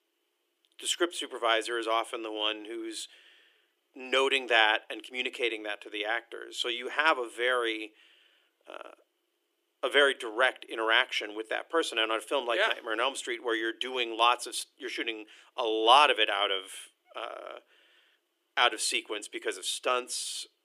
the script supervisor is often the one who's noting that and communicating that to the actors. So you have a very uh, a very direct interaction with that person, and on a film like yeah. *Nightmare on Elm Street*, where you're doing lots of, you're shooting a lot of it out of uh, out of sequence because of stunts